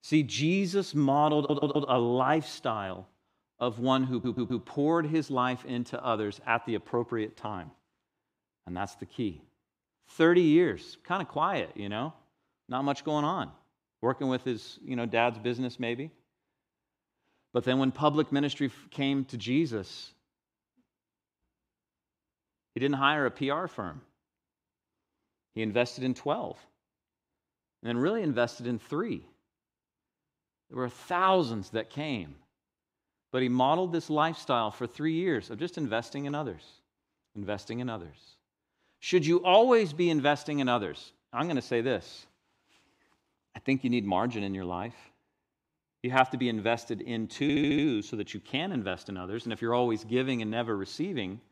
see jesus modeled a lifestyle of one who poured his life into others at the appropriate time and that's the key 30 years kind of quiet you know not much going on working with his you know dad's business maybe but then when public ministry came to jesus he didn't hire a PR firm. He invested in 12, and then really invested in three. There were thousands that came. but he modeled this lifestyle for three years of just investing in others, investing in others. Should you always be investing in others? I'm going to say this: I think you need margin in your life. You have to be invested in two so that you can invest in others, and if you're always giving and never receiving,